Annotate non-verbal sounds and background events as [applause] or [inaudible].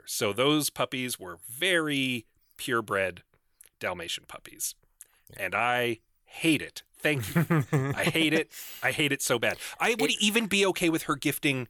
So those puppies were very purebred Dalmatian puppies. And I. Hate it. Thank you. [laughs] I hate it. I hate it so bad. I would it's... even be okay with her gifting